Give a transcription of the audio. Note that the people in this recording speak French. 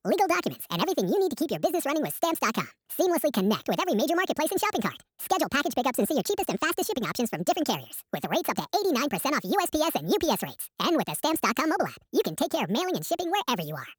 legal documents, and everything you need to keep your business running with Stamps.com seamlessly connect with every major marketplace and shopping cart. Schedule package pickups and see your cheapest and fastest shipping options from different carriers. With rates up to 89% off USPS and UPS rates. And with the Stamps.com mobile app, you can take care of mailing and shipping wherever you are.